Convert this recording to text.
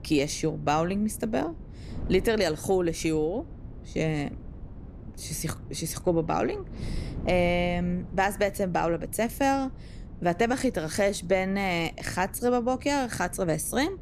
כי יש שיעור באולינג מסתבר. ליטרלי הלכו לשיעור, ששיחקו בבאולינג, ואז בעצם באו לבית ספר, והטבח התרחש בין 11 בבוקר,